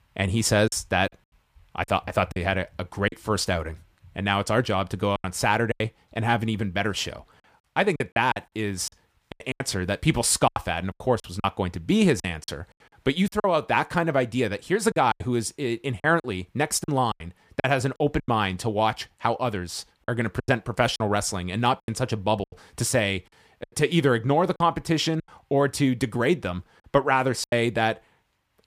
and he says that I thought I thought they had a, a great first outing, and now it's our job to go out on Saturday and have an even better show. I think that that is an answer that people scoff at and of course was not going to be his answer but you throw out that kind of idea that here's a guy who is inherently next in line that has an open mind to watch how others are going to present professional wrestling and not be in such a bubble to say to either ignore the competition or to degrade them but rather say that